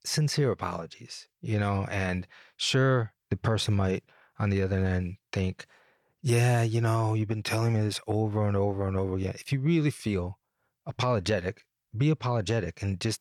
sincere apologies, you know. And sure, the person might on the other end think yeah you know you've been telling me this over and over and over again if you really feel apologetic be apologetic and just